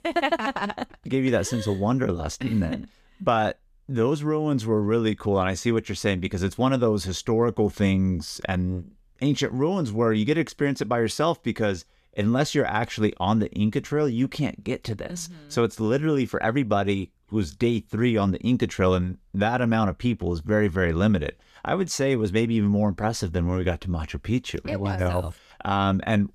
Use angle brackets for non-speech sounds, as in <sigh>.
<laughs> gave you that sense of wonderlust it? <laughs> but those ruins were really cool. And I see what you're saying because it's one of those historical things and. Ancient ruins where you get to experience it by yourself because unless you're actually on the Inca Trail, you can't get to this. Mm-hmm. So it's literally for everybody who's day three on the Inca Trail and that amount of people is very, very limited. I would say it was maybe even more impressive than when we got to Machu Picchu. It you know? to um and